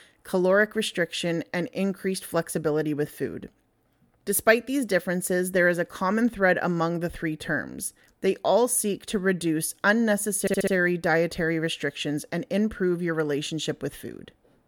caloric restriction, and increased flexibility with food. Despite these differences, there is a common thread among the three terms. They all seek to reduce unnecessary dietary restrictions and improve your relationship with food.